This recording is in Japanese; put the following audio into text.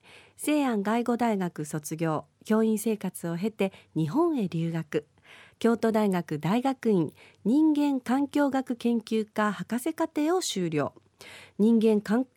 西安外語大学卒業教員生活を経て日本へ留学京都大学大学院人間環境学研究科博士課程を修了人間環